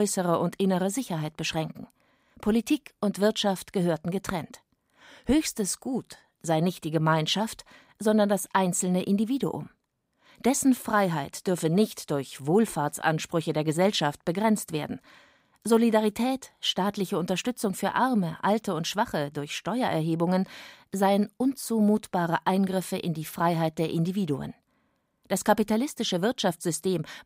und innere Sicherheit beschränken. Politik und Wirtschaft gehörten getrennt. Höchstes Gut sei nicht die Gemeinschaft, sondern das einzelne Individuum. Dessen Freiheit dürfe nicht durch Wohlfahrtsansprüche der Gesellschaft begrenzt werden. Solidarität, staatliche Unterstützung für Arme, Alte und Schwache durch Steuererhebungen seien unzumutbare Eingriffe in die Freiheit der Individuen. Das kapitalistische Wirtschaftssystem